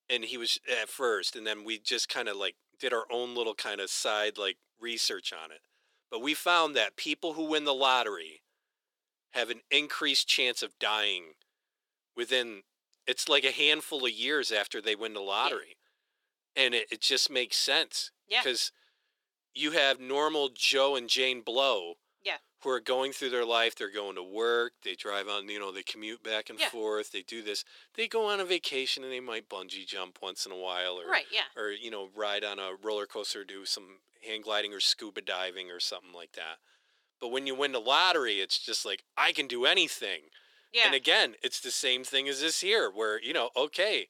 And he was at first, and then we just kind of like did our own little kind of side like research on it. But we found that people who win the lottery have an increased chance of dying within it's like a handful of years after they win the lottery, yeah. and it, it just makes sense because yeah. you have normal Joe and Jane blow. Who are going through their life? They're going to work. They drive on. You know, they commute back and yeah. forth. They do this. They go on a vacation and they might bungee jump once in a while, or right, yeah. or you know, ride on a roller coaster, do some hand gliding, or scuba diving, or something like that. But when you win the lottery, it's just like I can do anything. Yeah. And again, it's the same thing as this here, where you know, okay,